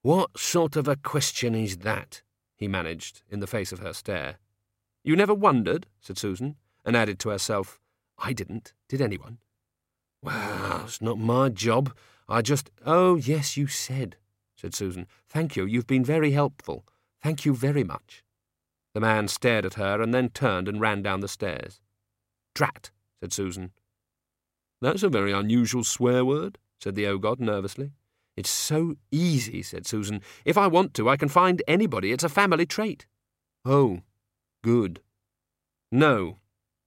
what sort of a question is that he managed in the face of her stare. You never wondered, said Susan, and added to herself, I didn't, did anyone? Well, it's not my job. I just. Oh, yes, you said, said Susan. Thank you, you've been very helpful. Thank you very much. The man stared at her and then turned and ran down the stairs. Drat, said Susan. That's a very unusual swear word, said the ogod nervously. It's so easy, said Susan. If I want to, I can find anybody. It's a family trait. Oh, good. No.